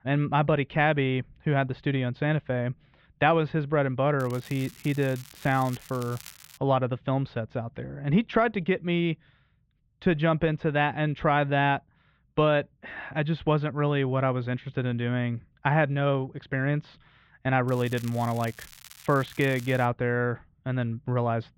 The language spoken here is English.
and my buddy Cabby, who had the studio in Santa Fe, that was his bread and butter was he he did sound for a lot of the film sets out there and he tried to get me to jump into that and try that, but I just wasn't really what I was interested in doing. I had no experience, and I really didn't want to like first gig get, get out there and then realize